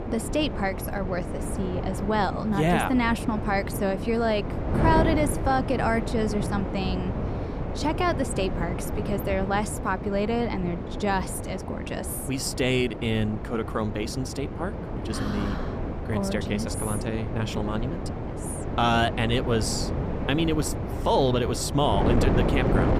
the state parks are worth a see as well, not yeah. just the national parks. So if you're like crowded as fuck at Arches or something. Check out the state parks because they're less populated and they're just as gorgeous. We stayed in Kodachrome Basin State Park, which is in the Grand gorgeous. Staircase Escalante National Monument. Yes. Uh, and it was, I mean, it was full, but it was small. And the campground